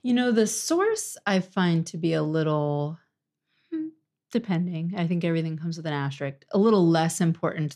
you know the source i find to be a little hmm, depending i think everything comes with an asterisk a little less important